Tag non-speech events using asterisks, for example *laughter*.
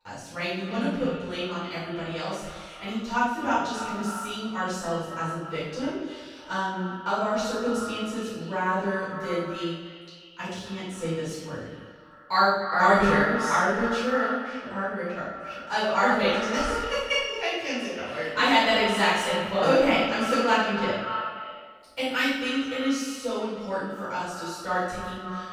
us, right? We mm-hmm. want to put blame on everybody else. And he talks about just kind of seeing ourselves as a victim um, of our circumstances rather than the, I can't say this word, arbiters, arbiters, arbiters, arbiters of our arbiters. fate. *laughs* I can't say that word. I had that exact same quote. Okay. I'm so glad you did and i think it is so important for us to start taking